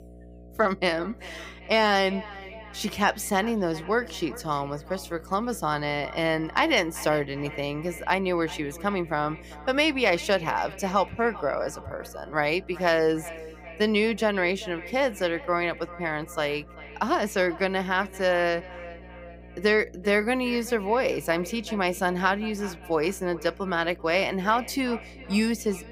from him. And she kept sending those worksheets home with Christopher Columbus on it. And I didn't start anything because I knew where she was coming from. But maybe I should have to help her grow as a person, right? Because the new generation of kids that are growing up with parents like us are going to have to. They're they're going to use their voice. I'm teaching my son how to use his voice in a diplomatic way and how to use his